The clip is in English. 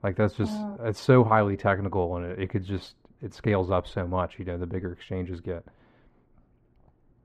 like that's just, uh, it's so highly technical and it, it could just, it scales up so much, you know, the bigger exchanges get.